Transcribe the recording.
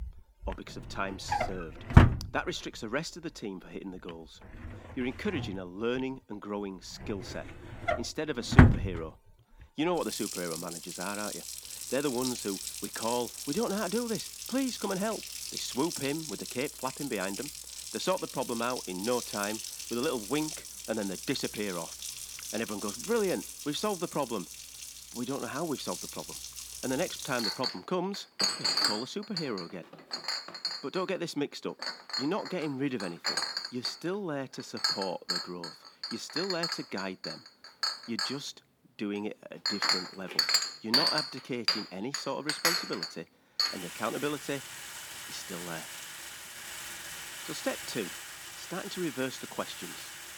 or because of time served. That restricts the rest of the team for hitting the goals. You're encouraging a learning and growing skill set instead of a superhero. You know what the superhero managers are, aren't you? They're the ones who we call, we don't know how to do this, please come and help. They swoop in with the cape flapping behind them. They sort the problem out in no time with a little wink and then they disappear off. And everyone goes, brilliant, we've solved the problem. But we don't know how we've solved the problem. And the next time the problem comes, we have to call the superhero again. But don't get this mixed up. You're not getting rid of anything. You're still there to support the growth. You're still there to guide them you're just doing it at a different level. you're not abdicating any sort of responsibility and accountability is still there. so step two, starting to reverse the questions.